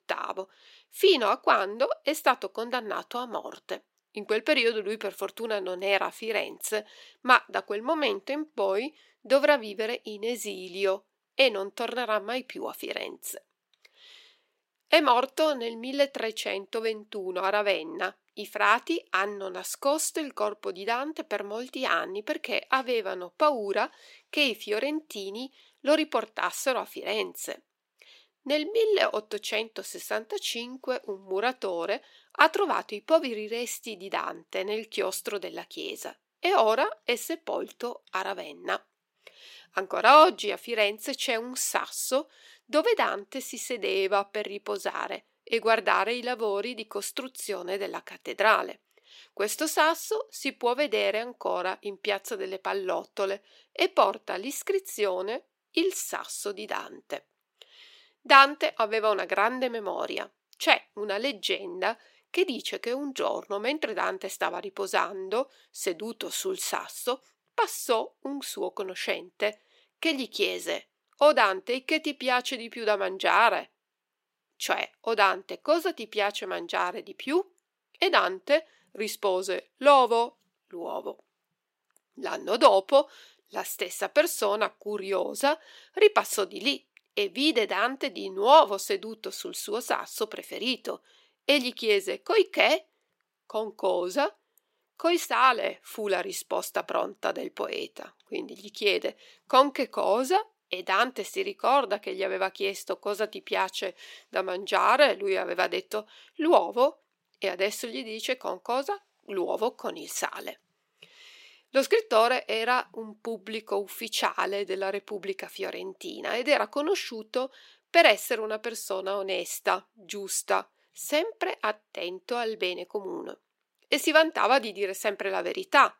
VIII, fino a quando è stato condannato a morte. In quel periodo lui per fortuna non era a Firenze, ma da quel momento in poi dovrà vivere in esilio e non tornerà mai più a Firenze. È morto nel 1321 a Ravenna. I frati hanno nascosto il corpo di Dante per molti anni perché avevano paura che i fiorentini lo riportassero a Firenze. Nel 1865 un muratore ha trovato i poveri resti di Dante nel chiostro della chiesa e ora è sepolto a Ravenna. Ancora oggi a Firenze c'è un sasso dove Dante si sedeva per riposare e guardare i lavori di costruzione della cattedrale. Questo sasso si può vedere ancora in piazza delle pallottole e porta l'iscrizione Il sasso di Dante. Dante aveva una grande memoria. C'è una leggenda che dice che un giorno, mentre Dante stava riposando, seduto sul sasso, passò un suo conoscente che gli chiese o oh Dante, che ti piace di più da mangiare. Cioè, o oh Dante, cosa ti piace mangiare di più? E Dante rispose L'Ovo l'uovo. L'anno dopo la stessa persona, curiosa, ripassò di lì e vide Dante di nuovo seduto sul suo sasso preferito. E gli chiese: coi che con cosa? "Coisale", sale fu la risposta pronta del poeta. Quindi gli chiede con che cosa. Dante si ricorda che gli aveva chiesto cosa ti piace da mangiare, lui aveva detto l'uovo e adesso gli dice con cosa l'uovo con il sale. Lo scrittore era un pubblico ufficiale della Repubblica fiorentina ed era conosciuto per essere una persona onesta, giusta, sempre attento al bene comune e si vantava di dire sempre la verità,